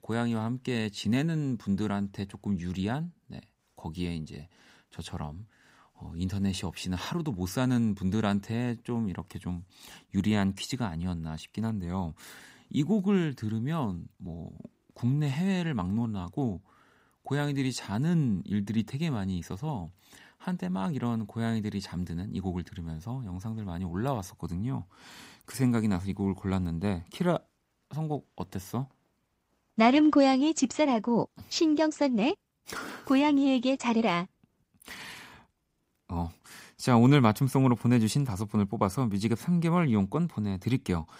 고양이와 함께 지내는 분들한테 조금 유리한, 네. 거기에 이제 저처럼 어 인터넷이 없이는 하루도 못 사는 분들한테 좀 이렇게 좀 유리한 퀴즈가 아니었나 싶긴 한데요. 이 곡을 들으면 뭐 국내 해외를 막론하고 고양이들이 자는 일들이 되게 많이 있어서 한때 막 이런 고양이들이 잠드는 이 곡을 들으면서 영상들 많이 올라왔었거든요. 그 생각이 나서 이 곡을 골랐는데 키라 선곡 어땠어? 나름 고양이 집사라고 신경 썼네. 고양이에게 잘해라. 어자 오늘 맞춤송으로 보내주신 다섯 분을 뽑아서 뮤직앱 3개월 이용권 보내드릴게요.